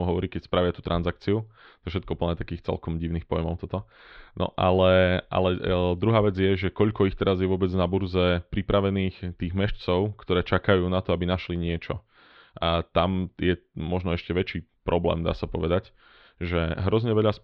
hovorí, keď spravia tú transakciu. To je všetko plné takých celkom divných pojmov toto. No ale, ale, druhá vec je, že koľko ich teraz je vôbec na burze pripravených tých mešcov, ktoré čakajú na to, aby našli niečo. A tam je možno ešte väčší problém, dá sa povedať, že hrozne veľa